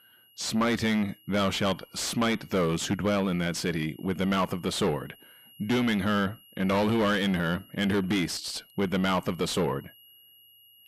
smiting thou shalt smite those who dwell in that city with the mouth of the sword, dooming her, and all who are in her, and her beasts, with the mouth of the sword.